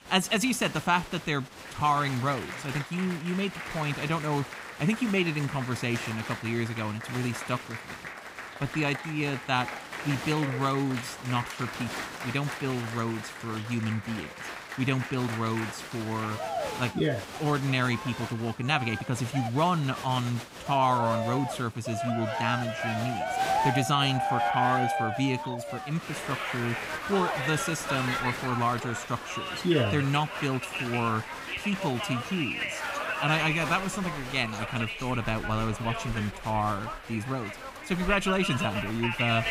As as you said, the fact that they're tarring roads i think you you made the point i don't know i think you made it in conversation a couple of years ago and it's really stuck with me but the idea that we build roads not for people we don't build roads for human beings we don't build roads for like yeah. ordinary people to walk and navigate because if you run on tar or on road surfaces you will damage your knees they're designed for cars for vehicles for infrastructure for the system or for larger structures yeah they're not built for people to use and I got I, that was something again I kind of thought about while I was watching them tar these roads. So congratulations andrew you've uh...